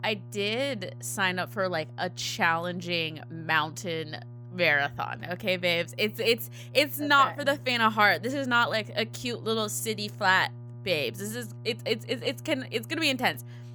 I did sign up for like a challenging mountain. Marathon, okay, babes. It's it's it's not okay. for the fan of heart. This is not like a cute little city flat, babes. This is it's it's it's can it's, it's gonna be intense.